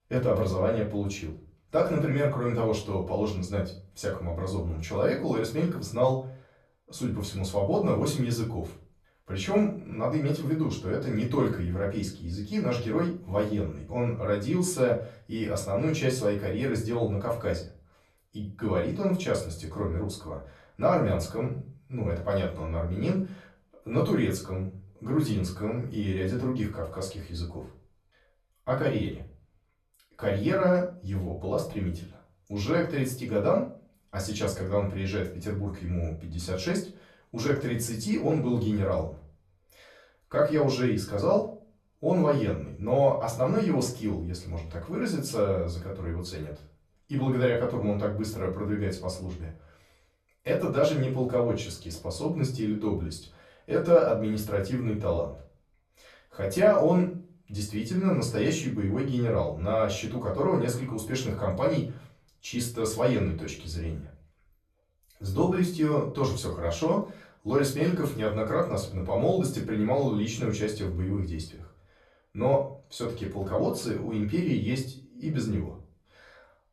это образование получил. Так, например, кроме того, что положено знать всякому образованному человеку, Ларис Мельков знал, судя по всему, свободно 8 языков. Причем надо иметь в виду, что это не только европейские языки, наш герой военный. Он родился и основную часть своей карьеры сделал на Кавказе. И говорит он, в частности, кроме русского, на армянском, ну, это понятно, он армянин, на турецком, грузинском и ряде других кавказских языков. О карьере. Карьера его была стремительна. Уже к 30 годам, а сейчас, когда он приезжает в Петербург, ему 56, уже к 30 он был генералом. Как я уже и сказал, он военный, но основной его скилл, если можно так выразиться, за который его ценят и благодаря которому он так быстро продвигается по службе. Это даже не полководческие способности или доблесть, это административный талант. Хотя он действительно настоящий боевой генерал, на счету которого несколько успешных кампаний чисто с военной точки зрения. С доблестью тоже все хорошо. Лорис Мельков неоднократно, особенно по молодости, принимал личное участие в боевых действиях. Но все-таки полководцы у империи есть и без него.